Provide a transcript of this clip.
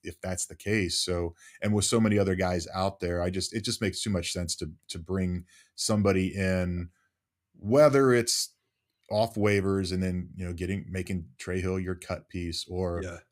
if that's the case so and with so many other guys out there i just it just makes too much sense to to bring somebody in whether it's off waivers and then you know getting making trey hill your cut piece or